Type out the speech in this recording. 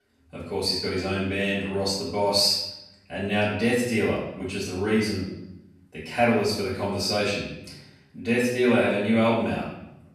Of course, he's got his own band, Ross the Boss, and now Death Dealer, which is the reason, the catalyst for the conversation. Death Dealer have a new album out.